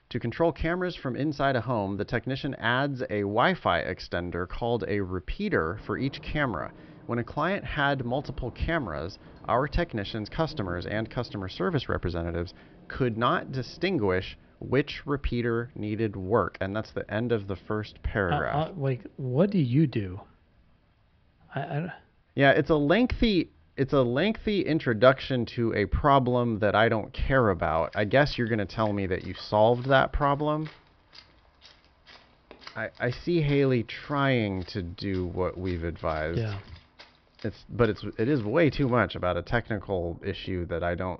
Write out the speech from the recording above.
To control cameras from inside a home, the technician adds a Wi Fi extender called a repeater for each camera. When a client had multiple cameras, our technicians, customers, and customer service representatives could not distinguish which repeater needed work. And that's the end of the first paragraph. Like, uh, uh, what do you do? I don't. I... Yeah, it's a lengthy it's a lengthy introduction to a problem that I don't care about. I guess you're going to tell me that you solved that problem. I I see Haley trying to do what we've advised. Yeah. It's but it's it is way too much about a technical issue that I